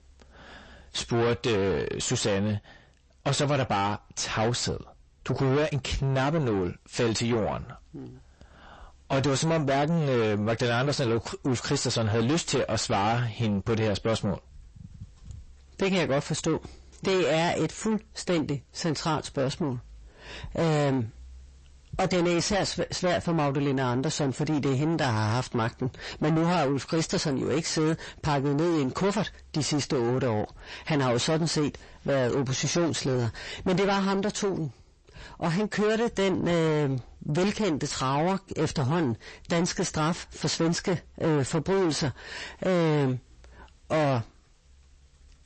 Spurgte uh, Susanne. Og så var der bare tavshed. Du kunne høre en knappenål falde til jorden. Og det var som om hverken uh, Magdalena Andersen eller Ulf Christensen havde lyst til at svare hende på det her spørgsmål. Det kan jeg godt forstå. Det er et fuldstændig centralt spørgsmål. Øhm, og den er især svæ- svær for Magdalena Andersson, fordi det er hende, der har haft magten. Men nu har Ulf Christensen jo ikke siddet pakket ned i en kuffert de sidste otte år. Han har jo sådan set været oppositionsleder. Men det var ham, der tog den. Og han kørte den øh, velkendte efter efterhånden. Danske straf for svenske øh, forbrydelser. Øh, og